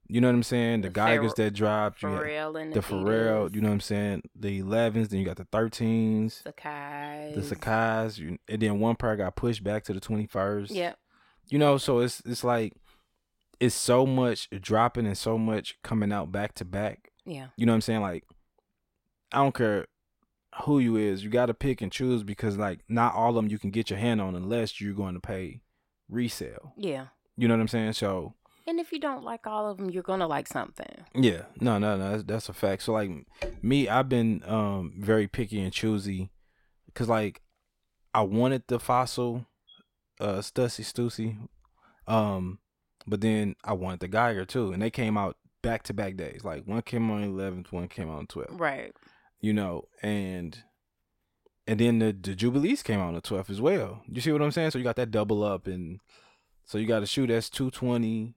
You know what I'm saying? The, the geigers Fer- that dropped, Pharrell you and the, the Pharrell, 80s. you know what I'm saying? The 11s, then you got the 13s, the Sakai, the Sakai, and then one part got pushed back to the 21st. Yep. You know, so it's it's like it's so much dropping and so much coming out back to back. Yeah. You know what I'm saying? Like, I don't care who you is, you got to pick and choose because like not all of them you can get your hand on unless you're going to pay resale. Yeah. You know what I'm saying? So. And if you don't like all of them, you're gonna like something. Yeah, no, no, no, that's, that's a fact. So, like me, I've been um, very picky and choosy because, like, I wanted the fossil uh, Stussy Stussy, um, but then I wanted the Geiger too, and they came out back to back days. Like one came on the eleventh, one came out on the twelfth, right? You know, and and then the the Jubilees came out on the twelfth as well. You see what I'm saying? So you got that double up, and so you got a shoe that's two twenty.